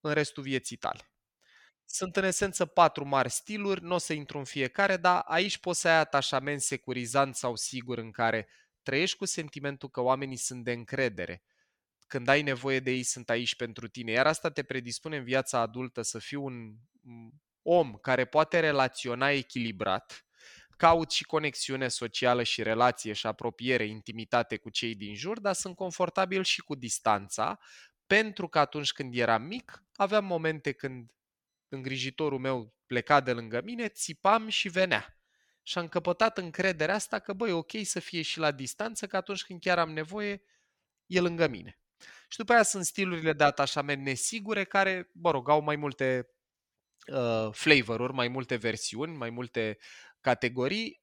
în restul vieții tale. Sunt în esență patru mari stiluri, nu o să intru în fiecare, dar aici poți să ai atașament securizant sau sigur în care trăiești cu sentimentul că oamenii sunt de încredere, când ai nevoie de ei, sunt aici pentru tine. Iar asta te predispune în viața adultă să fii un om care poate relaționa echilibrat, caut și conexiune socială și relație și apropiere, intimitate cu cei din jur, dar sunt confortabil și cu distanța, pentru că atunci când eram mic, aveam momente când îngrijitorul meu pleca de lângă mine, țipam și venea. Și am căpătat încrederea asta că, băi, ok să fie și la distanță, că atunci când chiar am nevoie, e lângă mine și după aia sunt stilurile de atașament nesigure care, mă rog, au mai multe uh, flavor-uri, mai multe versiuni, mai multe categorii,